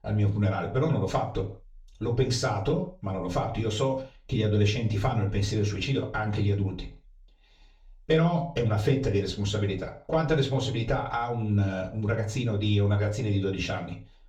al mio funerale, però non l'ho fatto. L'ho pensato, ma non l'ho fatto. Io so che gli adolescenti fanno il pensiero del suicidio, anche gli adulti. Però è una fetta di responsabilità. Quanta responsabilità ha un, un ragazzino o una ragazzina di 12 anni?